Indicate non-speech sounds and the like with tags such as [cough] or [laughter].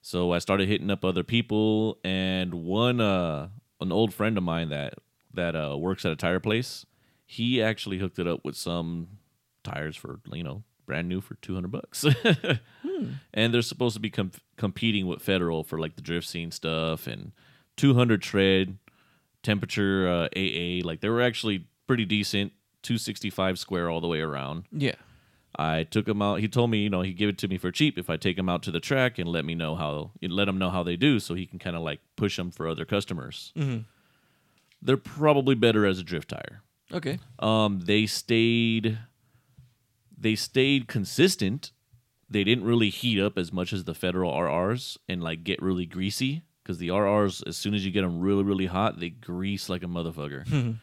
so i started hitting up other people and one uh, an old friend of mine that that uh, works at a tire place he actually hooked it up with some tires for you know brand new for 200 bucks [laughs] hmm. and they're supposed to be com- competing with federal for like the drift scene stuff and 200 tread temperature uh, aa like they were actually pretty decent 265 square all the way around yeah i took him out he told me you know he'd give it to me for cheap if i take him out to the track and let me know how let him know how they do so he can kind of like push them for other customers mm-hmm. they're probably better as a drift tire okay um, they stayed they stayed consistent they didn't really heat up as much as the federal rrs and like get really greasy because the rrs as soon as you get them really really hot they grease like a motherfucker